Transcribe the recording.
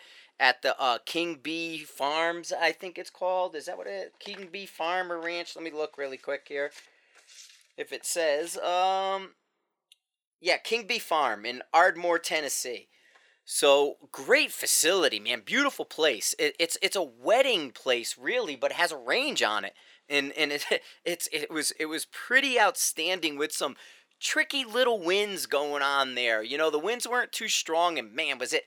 at the uh King Bee Farms I think it's called is that what it King Bee Farm or Ranch let me look really quick here if it says um yeah King Bee Farm in Ardmore Tennessee so great facility man beautiful place it, it's it's a wedding place really but it has a range on it and and it, it's it was it was pretty outstanding with some Tricky little wins going on there. You know, the winds weren't too strong, and man, was it